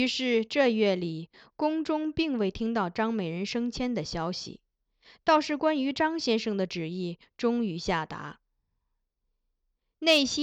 是这月里，宫中并未听到张美人升迁的消息，倒是关于张先生的旨意终于下达：内西